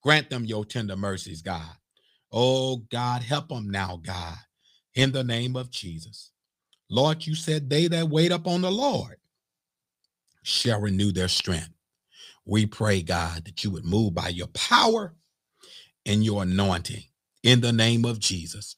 Grant them your tender mercies, God. Oh God, help them now, God, in the name of Jesus. Lord, you said they that wait upon the Lord shall renew their strength. We pray, God, that you would move by your power and your anointing in the name of Jesus.